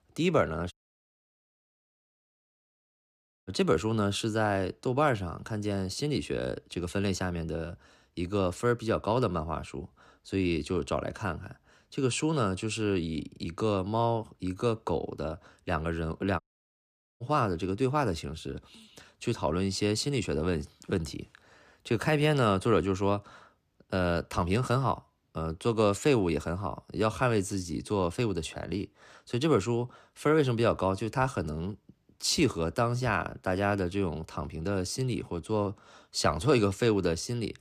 第一本呢，这本书呢是在豆瓣上看见心理学这个分类下面的一个分儿比较高的漫画书，所以就找来看看。这个书呢，就是以一个猫、一个狗的两个人、两动画的这个对话的形式，去讨论一些心理学的问问题。这个开篇呢，作者就说：“呃，躺平很好，呃，做个废物也很好，要捍卫自己做废物的权利。”所以这本书分儿为什么比较高？就是它很能。契合当下大家的这种躺平的心理，或做想做一个废物的心理